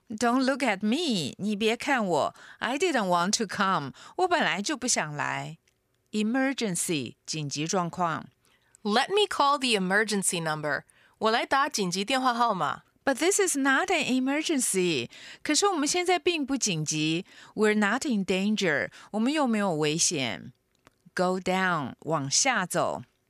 look at me. I didn't want to come. 我本来就不想来。Emergency Let me call the emergency number. 我来打紧急电话号码。But this is not an emergency. 可是我们现在并不紧急 We're not in danger. 我们又没有危险。Go down,